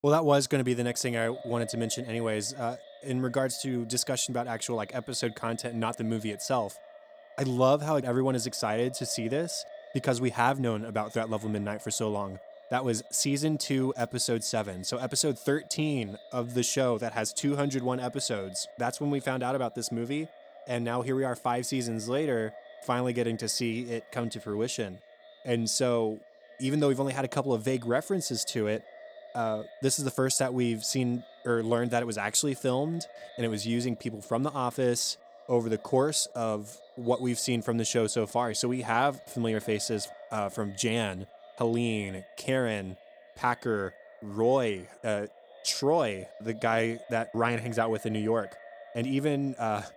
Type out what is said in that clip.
Well, that was going to be the next thing I wanted to mention, anyways. Uh, in regards to discussion about actual like episode content, not the movie itself. I love how everyone is excited to see this because we have known about Threat Level Midnight for so long. That was season two, episode seven. So, episode 13 of the show that has 201 episodes. That's when we found out about this movie. And now here we are, five seasons later, finally getting to see it come to fruition. And so, even though we've only had a couple of vague references to it, uh, this is the first that we've seen or learned that it was actually filmed and it was using people from the office over the course of what we've seen from the show so far so we have familiar faces uh, from jan helene karen packer roy uh, troy the guy that ryan hangs out with in new york and even uh,